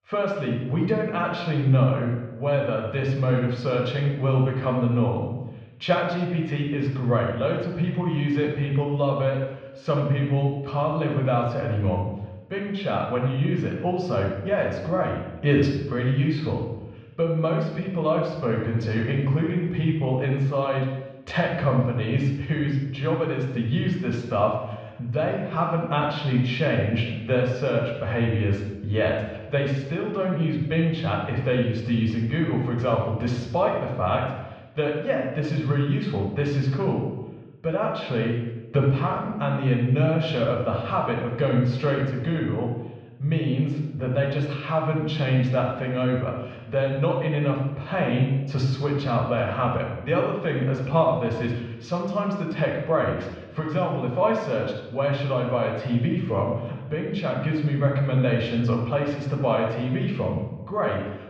Firstly, we don't actually know whether this mode of searching will become the norm. ChatGPT is great. Loads of people use it. People love it. Some people can't live without it anymore. Bing Chat, when you use it, also, yeah, it's great. It's really useful. But most people I've spoken to, including people inside, tech companies whose job it is to use this stuff they haven't actually changed their search behaviors yet they still don't use bing chat if they're used to using google for example despite the fact that yeah this is really useful this is cool but actually the pattern and the inertia of the habit of going straight to google Means that they just haven't changed that thing over. They're not in enough pain to switch out their habit. The other thing, as part of this, is sometimes the tech breaks. For example, if I search, where should I buy a TV from? Bing Chat gives me recommendations of places to buy a TV from. Great.